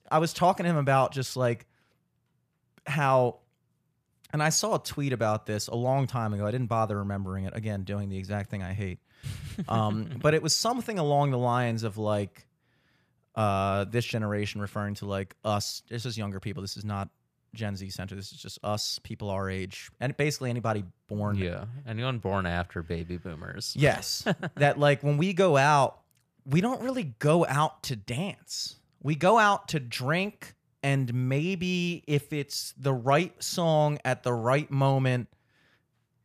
I was talking to him about just like how, and I saw a tweet about this a long time ago. I didn't bother remembering it again, doing the exact thing I hate, um, but it was something along the lines of like uh this generation referring to like us, this is younger people, this is not gen Z Center, this is just us people, our age, and basically anybody born, yeah, anyone born after baby boomers, yes, that like when we go out. We don't really go out to dance. We go out to drink, and maybe if it's the right song at the right moment,